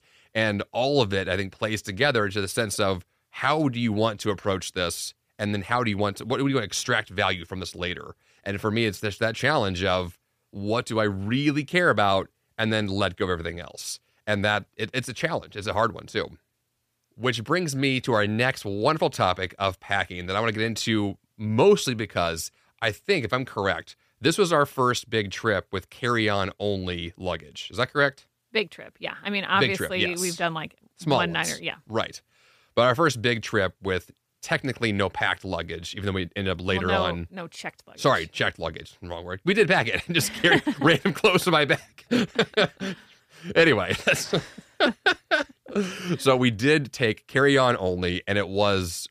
And all of it, I think, plays together into the sense of, how do you want to approach this? And then how do you want to, what do you want to extract value from this later? And for me, it's just that challenge of, what do I really care about? And then let go of everything else. And that it, it's a challenge. It's a hard one too. Which brings me to our next wonderful topic of packing that I want to get into mostly because I think if I'm correct, this was our first big trip with carry-on only luggage. Is that correct? Big trip, yeah. I mean obviously trip, yes. we've done like Small one ones. nighter. yeah. Right. But our first big trip with technically no packed luggage, even though we ended up later well, no, on. No checked luggage. Sorry, checked luggage. Wrong word. We did pack it and just carry random close to my back. anyway so we did take carry-on only and it was